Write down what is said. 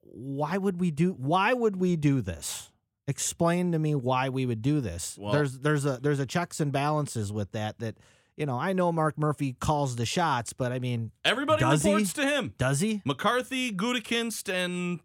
"Why would we do? Why would we do this?" explain to me why we would do this well, there's there's a there's a checks and balances with that that you know I know Mark Murphy calls the shots but i mean everybody does reports he? to him does he McCarthy, Gudikins and